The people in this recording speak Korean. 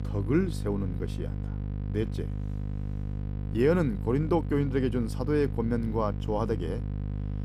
덕을 세우는 것이어야 한다. 넷째, 예언은 고린도교인들에게 준 사도의 권면과 조화되게